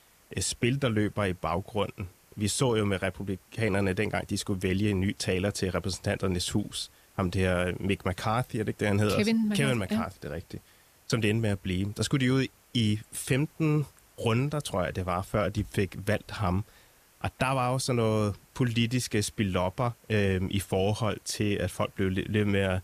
spil, der løber i baggrunden. Vi så jo med republikanerne, dengang de skulle vælge en ny taler til repræsentanternes hus, ham det her Mick McCarthy, er det ikke det, han hedder? Kevin, også. Kevin McCarthy. Yeah. det er rigtigt. Som det endte med at blive. Der skulle de ud i 15 runder, tror jeg det var, før de fik valgt ham. Og der var jo sådan noget politiske spilopper øh, i forhold til, at folk blev lidt, lidt med